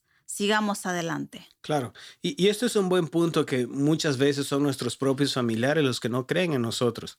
sigamos adelante. Claro. Y, y esto es un buen punto que muchas veces son nuestros propios familiares los que no creen en nosotros.